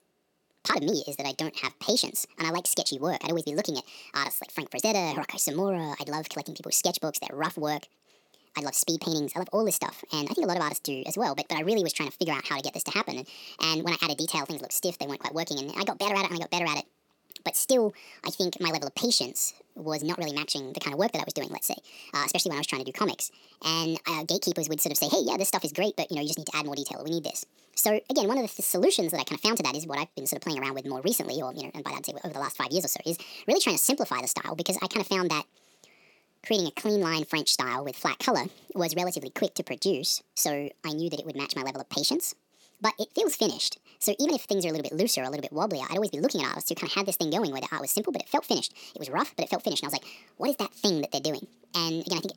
part of me is that I don't have patience and I like sketchy work. I'd always be looking at artists like Frank Frazetta, Hirokai Samura, I'd love collecting people's sketchbooks, their rough work i love speed paintings i love all this stuff and i think a lot of artists do as well but but i really was trying to figure out how to get this to happen and, and when i added detail things looked stiff they weren't quite working and i got better at it and i got better at it but still i think my level of patience was not really matching the kind of work that i was doing let's say uh, especially when i was trying to do comics and uh, gatekeepers would sort of say hey yeah this stuff is great but you know you just need to add more detail we need this so again one of the, th- the solutions that i kind of found to that is what i've been sort of playing around with more recently or you know and by that i'd say over the last five years or so is really trying to simplify the style because i kind of found that creating a clean line french style with flat color was relatively quick to produce so I knew that it would match my level of patience but it feels finished so even if things are a little bit looser or a little bit wobblier I'd always be looking at artists who kind of had this thing going where their art was simple but it felt finished it was rough but it felt finished and I was like what is that thing that they're doing and again I think